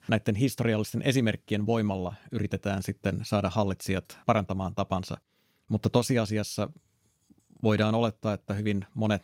näiden historiallisten esimerkkien voimalla yritetään sitten saada hallitsijat parantamaan tapansa. Mutta tosiasiassa voidaan olettaa, että hyvin monet